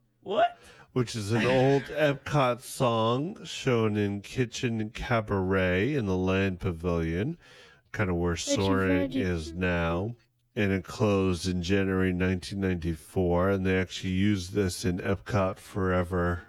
what? Which is an old Epcot song shown in Kitchen Cabaret in the Land Pavilion, kind of where Soren is fruit. now. And it closed in January 1994, and they actually used this in Epcot Forever.